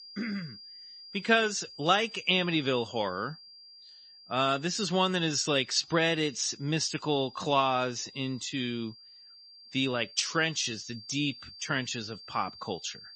because like amityville horror uh, this is one that has like spread its mystical claws into the like trenches, the deep trenches of pop culture.